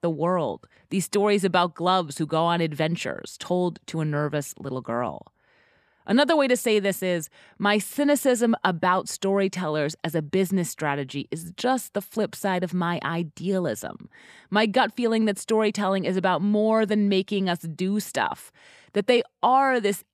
the world, these stories about gloves who go on adventures told to a nervous little girl. Another way to say this is my cynicism about storytellers as a business strategy is just the flip side of my idealism. My gut feeling that storytelling is about more than making us do stuff, that they are this